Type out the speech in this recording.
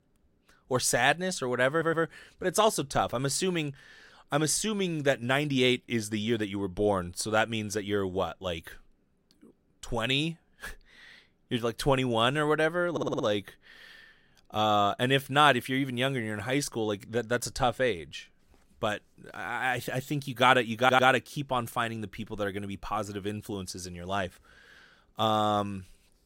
or sadness or whatever but it's also tough i'm assuming i'm assuming that 98 is the year that you were born so that means that you're what like 20 you're like 21 or whatever like uh and if not if you're even younger and you're in high school like that, that's a tough age but i i think you gotta you gotta keep on finding the people that are gonna be positive influences in your life um